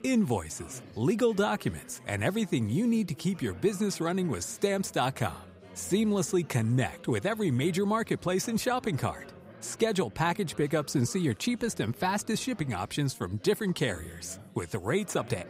invoices, legal documents, and everything you need to keep your business running with Stamps.com seamlessly connect with every major marketplace and shopping cart. Schedule package pickups and see your cheapest and fastest shipping options from different carriers with rates up to